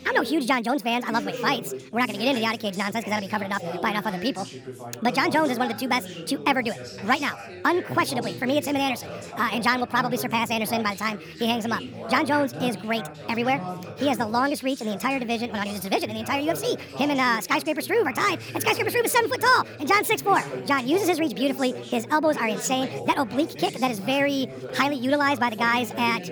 I'm no huge John Jones fans. I love the way he fights. We're not going to get into the out of cage nonsense because that'll be covered enough by enough other people. But John Jones is one of the two best to ever do it right now, unquestionably. For me, it's him and Anderson. Uh, and John will probably surpass Anderson by the time he hangs him up. John Jones is great everywhere. He has the longest reach in the entire division. Well, not even just division in the entire UFC. Him and uh, Skyscraper Struve are tied, and Skyscraper Struve is seven foot tall, and John six four. John uses his reach beautifully. His elbows are insane. That oblique kick that is very highly utilized by the guys at